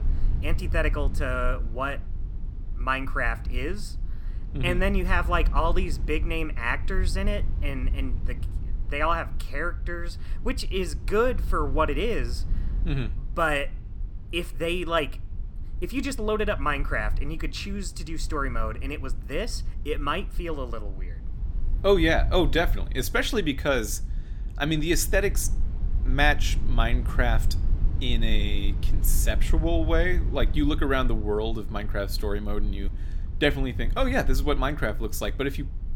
antithetical to what Minecraft is. Mm-hmm. and then you have like all these big name actors in it and and the they all have characters which is good for what it is mm-hmm. but if they like if you just loaded up Minecraft and you could choose to do story mode and it was this it might feel a little weird oh yeah oh definitely especially because i mean the aesthetics match minecraft in a conceptual way like you look around the world of minecraft story mode and you Definitely think, oh, yeah, this is what Minecraft looks like. But if you